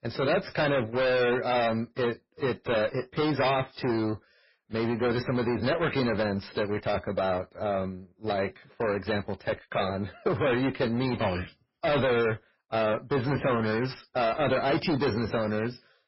And so that's kind of where um, it it uh, it pays off to maybe go to some of these networking events that we talk about, um, like for example TechCon, where you can meet oh, yeah. other uh, business owners, uh, other IT business owners